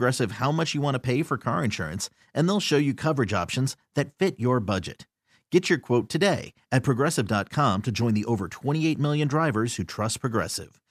how much you want to pay for car insurance, and they'll show you coverage options that fit your budget. Get your quote today at progressive.com to join the over 28 million drivers who trust Progressive.